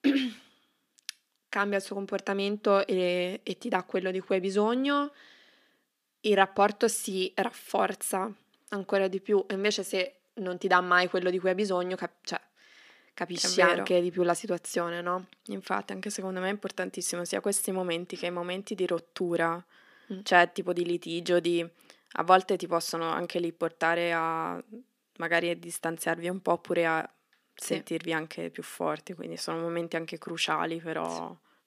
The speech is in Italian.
cambia il suo comportamento e, e ti dà quello di cui hai bisogno, il rapporto si rafforza ancora di più. Invece se non ti dà mai quello di cui hai bisogno, cap- cioè, capisci è anche di più la situazione, no? Infatti, anche secondo me è importantissimo sia questi momenti che i momenti di rottura, mm. cioè tipo di litigio, di... A volte ti possono anche lì portare a magari a distanziarvi un po', oppure a... Sentirvi sì. anche più forti, quindi sono momenti anche cruciali, però